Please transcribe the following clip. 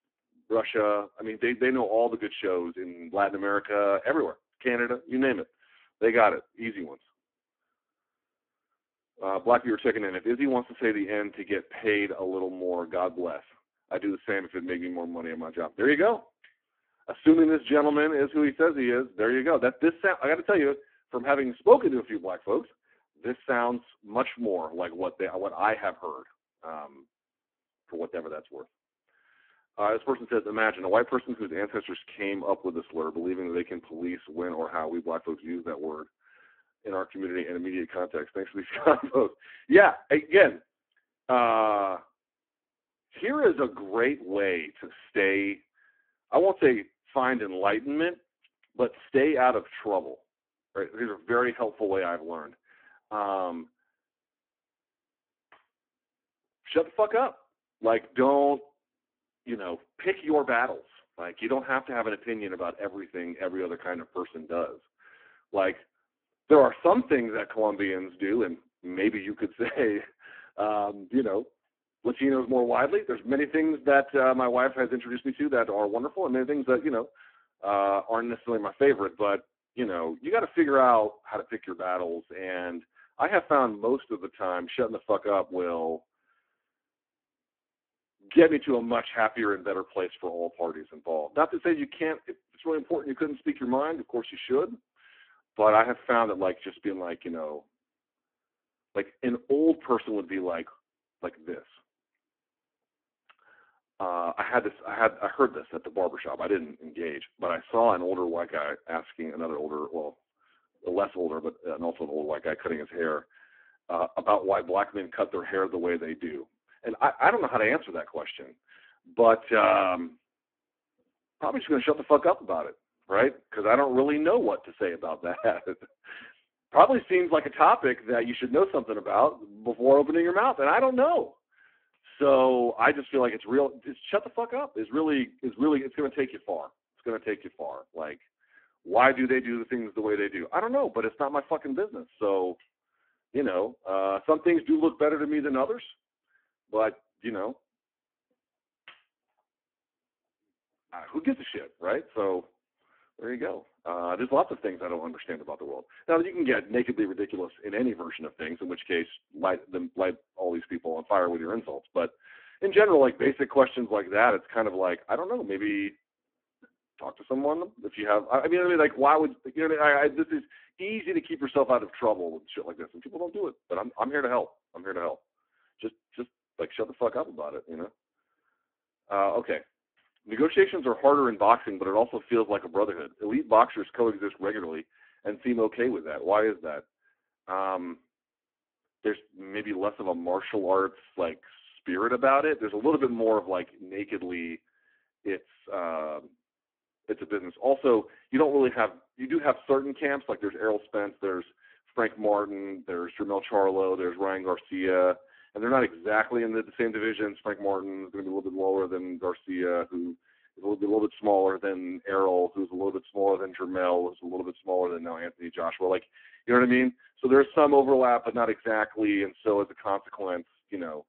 Russia. I mean, they they know all the good shows in Latin America, everywhere, Canada, you name it, they got it, easy ones. Uh, black viewer checking in. If Izzy wants to say the end to get paid a little more, God bless. I do the same if it made me more money at my job. There you go. Assuming this gentleman is who he says he is. There you go. That this sound, I got to tell you from having spoken to a few black folks. This sounds much more like what they, what I have heard, um, for whatever that's worth. Uh, this person says, "Imagine a white person whose ancestors came up with a slur, believing that they can police when or how we black folks use that word in our community and immediate context." Thanks for these comments. Yeah, again, uh, here is a great way to stay—I won't say find enlightenment, but stay out of trouble. Right here's a very helpful way I've learned um shut the fuck up like don't you know pick your battles like you don't have to have an opinion about everything every other kind of person does like there are some things that colombians do and maybe you could say um you know latinos more widely there's many things that uh, my wife has introduced me to that are wonderful and many things that you know uh, aren't necessarily my favorite but you know, you got to figure out how to pick your battles. And I have found most of the time, shutting the fuck up will get me to a much happier and better place for all parties involved. Not to say you can't, if it's really important, you couldn't speak your mind. Of course, you should. But I have found that, like, just being like, you know, like an old person would be like, like this. Uh, I had this, I had I heard this at the barbershop. I didn't engage, but I saw an older white guy asking another older, well, a less older, but and also an old white guy cutting his hair, uh, about why black men cut their hair the way they do. And I, I don't know how to answer that question, but um probably just gonna shut the fuck up about it, right? Because I don't really know what to say about that. probably seems like a topic that you should know something about before opening your mouth, and I don't know. So I just feel like it's real. Just shut the fuck up. Is really is really it's, really, it's going to take you far. It's going to take you far. Like, why do they do the things the way they do? I don't know, but it's not my fucking business. So, you know, uh some things do look better to me than others, but you know, I, who gives a shit, right? So. There you go. Uh, there's lots of things I don't understand about the world. Now you can get nakedly ridiculous in any version of things, in which case light them, light all these people on fire with your insults. But in general, like basic questions like that, it's kind of like I don't know. Maybe talk to someone if you have. I mean, I mean, like why would you know? I, I, this is easy to keep yourself out of trouble with shit like this, and people don't do it. But I'm I'm here to help. I'm here to help. Just just like shut the fuck up about it, you know? Uh, okay negotiations are harder in boxing but it also feels like a brotherhood elite boxers coexist regularly and seem okay with that why is that um there's maybe less of a martial arts like spirit about it there's a little bit more of like nakedly it's um it's a business. Also, you don't really have. You do have certain camps. Like there's Errol Spence, there's Frank Martin, there's Jamel Charlo, there's Ryan Garcia, and they're not exactly in the same divisions. Frank Martin is going to be a little bit lower than Garcia, who is a little bit, a little bit smaller than Errol, who's a little bit smaller than Jermel, who's a little bit smaller than now Anthony Joshua. Like, you know what I mean? So there's some overlap, but not exactly. And so as a consequence, you know,